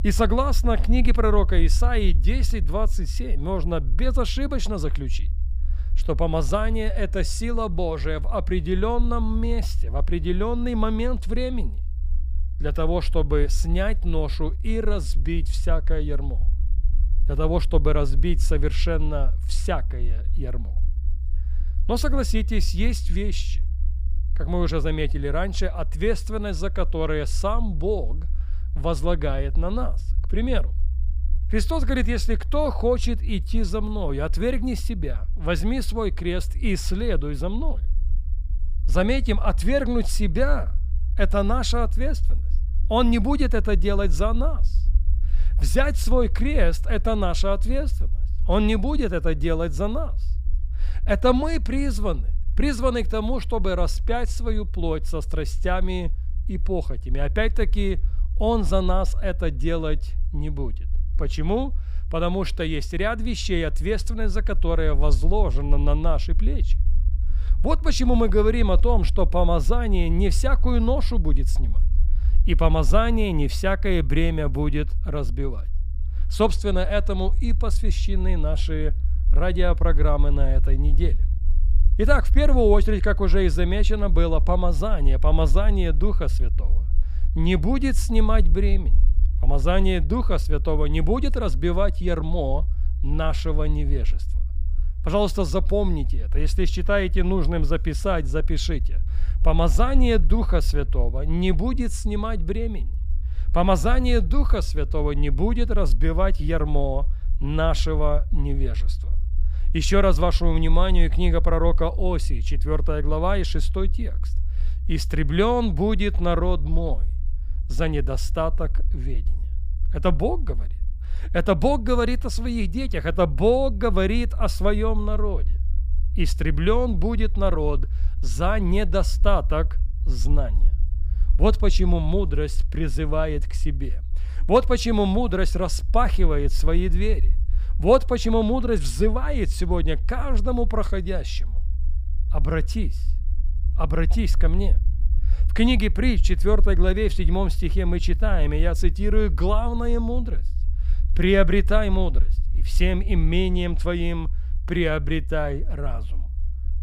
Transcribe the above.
И согласно книге пророка Исаии 10.27 можно безошибочно заключить, что помазание – это сила Божия в определенном месте, в определенный момент времени для того, чтобы снять ношу и разбить всякое ярмо, для того, чтобы разбить совершенно всякое ярмо. Но согласитесь, есть вещи, как мы уже заметили раньше, ответственность за которые сам Бог возлагает на нас. К примеру, Христос говорит, если кто хочет идти за мной, отвергни себя, возьми свой крест и следуй за мной. Заметим, отвергнуть себя ⁇ это наша ответственность. Он не будет это делать за нас. Взять свой крест ⁇ это наша ответственность. Он не будет это делать за нас. Это мы призваны, призваны к тому, чтобы распять свою плоть со страстями и похотями. Опять-таки, он за нас это делать не будет. Почему? Потому что есть ряд вещей, ответственность за которые возложена на наши плечи. Вот почему мы говорим о том, что помазание не всякую ношу будет снимать, и помазание не всякое бремя будет разбивать. Собственно, этому и посвящены наши радиопрограммы на этой неделе. Итак, в первую очередь, как уже и замечено, было помазание. Помазание Духа Святого не будет снимать бремени. Помазание Духа Святого не будет разбивать ярмо нашего невежества. Пожалуйста, запомните это. Если считаете нужным записать, запишите. Помазание Духа Святого не будет снимать бремень. Помазание Духа Святого не будет разбивать ярмо нашего невежества. Еще раз вашему вниманию книга пророка Оси, 4 глава и 6 текст. «Истреблен будет народ мой, за недостаток ведения. Это Бог говорит. Это Бог говорит о своих детях. Это Бог говорит о своем народе. Истреблен будет народ за недостаток знания. Вот почему мудрость призывает к себе. Вот почему мудрость распахивает свои двери. Вот почему мудрость взывает сегодня каждому проходящему. Обратись. Обратись ко мне. В книге При, в 4 главе, в 7 стихе мы читаем, и я цитирую, «Главная мудрость – приобретай мудрость, и всем имением твоим приобретай разум».